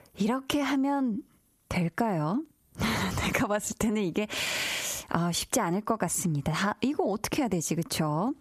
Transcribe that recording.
이렇게 하면 될까요? 내가 봤을 때는 이게. 아, 쉽지 않을 것 같습니다. 다, 이거 어떻게 해야 되지, 그렇죠